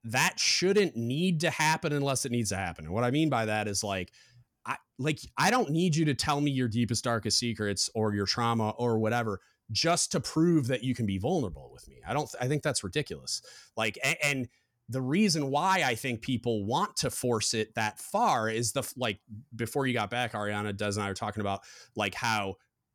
that shouldn't need to happen unless it needs to happen. And what I mean by that is like, I like, I don't need you to tell me your deepest, darkest secrets or your trauma or whatever, just to prove that you can be vulnerable with me. I don't, th- I think that's ridiculous. Like, and, and the reason why I think people want to force it that far is the like before you got back, Ariana does. And I were talking about like how